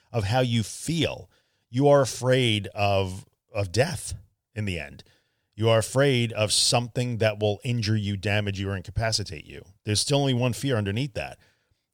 of how you feel. You are afraid of of death in the end. You are afraid of something that will injure you, damage you, or incapacitate you. There's still only one fear underneath that.